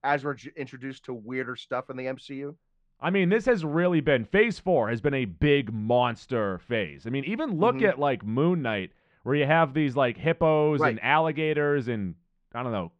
as we're introduced to weirder stuff in the MCU? I mean, this has really been phase four has been a big monster phase. I mean, even look mm-hmm. at like Moon Knight. Where you have these like hippos right. and alligators and I don't know,